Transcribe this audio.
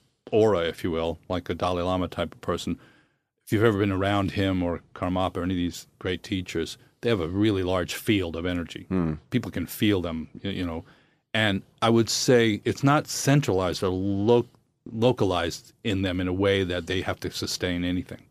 aura if you will like a dalai lama type of person if you've ever been around him or karmapa or any of these great teachers they have a really large field of energy hmm. people can feel them you know and I would say it's not centralized or lo- localized in them in a way that they have to sustain anything,